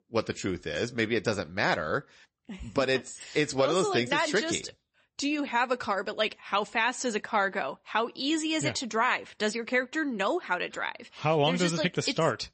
what the truth is, maybe it doesn't matter. But it's it's well, one of those things like that's that tricky. Just, do you have a car? But like, how fast does a car go? How easy is yeah. it to drive? Does your character know how to drive? How long They're does it like, take to start?